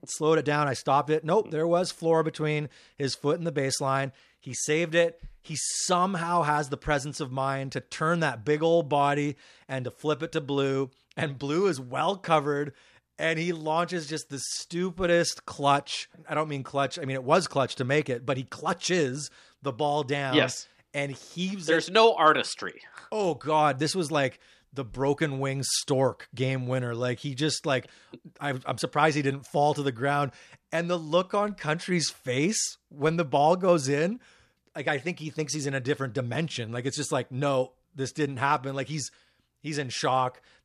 slowed it down. I stopped it. Nope, there was floor between his foot and the baseline. He saved it. He somehow has the presence of mind to turn that big old body and to flip it to blue. And blue is well covered and he launches just the stupidest clutch. I don't mean clutch. I mean, it was clutch to make it, but he clutches the ball down. Yes and he's there's a, no artistry oh god this was like the broken wing stork game winner like he just like i'm surprised he didn't fall to the ground and the look on country's face when the ball goes in like i think he thinks he's in a different dimension like it's just like no this didn't happen like he's he's in shock